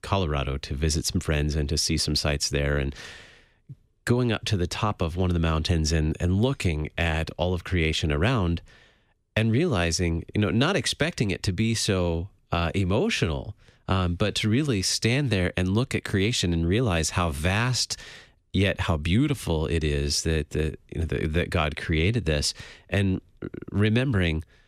Colorado to visit some friends and to see some sights there, and going up to the top of one of the mountains and, and looking at all of creation around and realizing, you know, not expecting it to be so uh, emotional, um, but to really stand there and look at creation and realize how vast. Yet, how beautiful it is that, that, you know, that God created this. And remembering